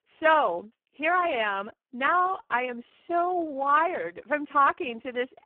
So here I am. Now, I am so wired from talking to this